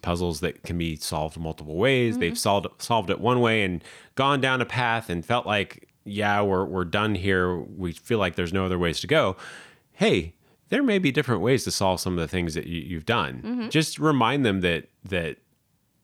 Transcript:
puzzles that can be solved multiple ways mm-hmm. they've solved solved it one way and gone down a path and felt like yeah we're, we're done here we feel like there's no other ways to go hey there may be different ways to solve some of the things that you, you've done mm-hmm. just remind them that, that